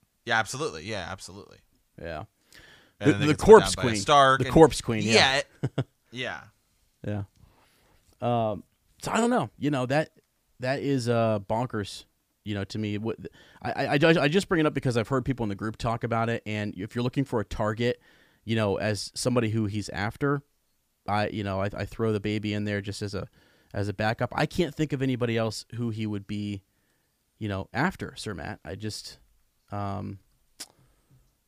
Yeah. Absolutely. Yeah. Absolutely. Yeah. And the the corpse queen, Stark The corpse queen. Yeah. yeah yeah um so i don't know you know that that is uh bonkers you know to me what I, I i just bring it up because i've heard people in the group talk about it and if you're looking for a target you know as somebody who he's after i you know i, I throw the baby in there just as a as a backup i can't think of anybody else who he would be you know after sir matt i just